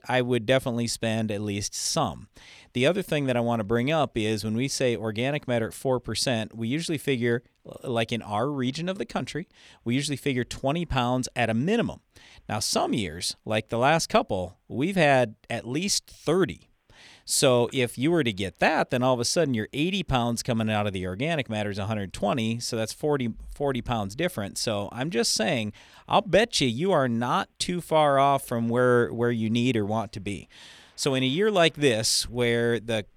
I would definitely spend at least some. The other thing that I want to bring up is when we say organic matter at 4%, we usually figure, like in our region of the country, we usually figure 20 pounds at a minimum. Now, some years, like the last couple, we've had at least 30. So, if you were to get that, then all of a sudden your 80 pounds coming out of the organic matter is 120. So, that's 40, 40 pounds different. So, I'm just saying, I'll bet you you are not too far off from where, where you need or want to be. So, in a year like this, where the,